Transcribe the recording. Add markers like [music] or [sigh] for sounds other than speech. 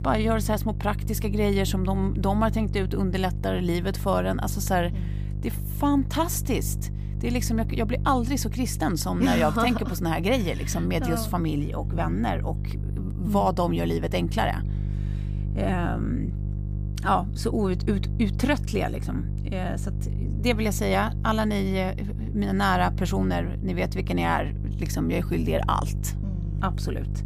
bara gör så här små praktiska grejer som de, de har tänkt ut underlättar livet för en. Alltså så här, mm. det är fantastiskt. Det är liksom, jag, jag blir aldrig så kristen som när jag [laughs] tänker på såna här grejer, liksom med [laughs] just familj och vänner och vad mm. de gör livet enklare. Eh, Ja, så uttröttliga. Ut- liksom. Eh, så det vill jag säga, alla ni, mina nära personer, ni vet vilka ni är, liksom, jag är skyldig er allt. Mm. Absolut.